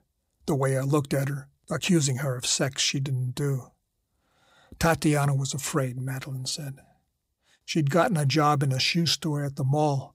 the way I looked at her, accusing her of sex she didn't do. Tatiana was afraid, Madeline said. She'd gotten a job in a shoe store at the mall